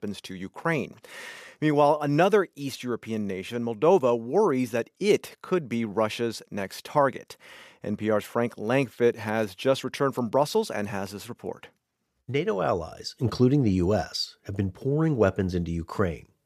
to Ukraine. Meanwhile, another East European nation, Moldova, worries that it could be Russia's next target. NPR's Frank Langfitt has just returned from Brussels and has this report. NATO allies, including the U.S., have been pouring weapons into Ukraine,